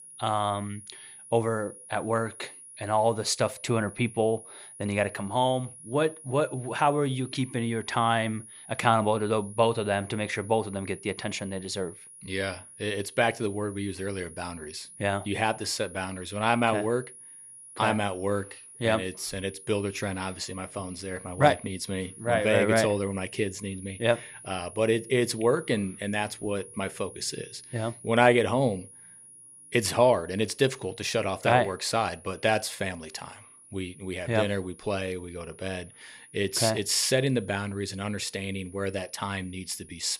um, over at work and all the stuff? Two hundred people, then you got to come home. What what? How are you keeping your time accountable to the, both of them to make sure both of them get the attention they deserve? Yeah, it's back to the word we used earlier, boundaries. Yeah, you have to set boundaries when I'm at okay. work. Okay. I'm at work, yep. and it's and it's builder trend, obviously, my phone's there if my wife right. needs me, right baby gets right, right. older when my kids need me yeah uh, but it it's work and and that's what my focus is, yeah, when I get home, it's hard and it's difficult to shut off that right. work side, but that's family time we we have yep. dinner, we play, we go to bed it's okay. it's setting the boundaries and understanding where that time needs to be